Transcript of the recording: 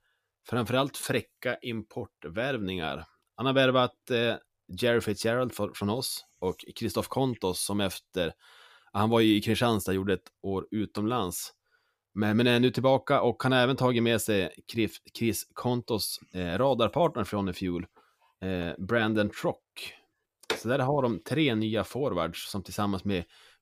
Framförallt fräcka importvärvningar. Han har värvat eh, Jerry Fitzgerald för, från oss och Kristoff Kontos som efter, han var ju i Kristianstad, gjorde ett år utomlands. Men, men är nu tillbaka och han har även tagit med sig Chris Kontos eh, radarpartner från i fjol, eh, Brandon Trock. Så där har de tre nya forwards som tillsammans med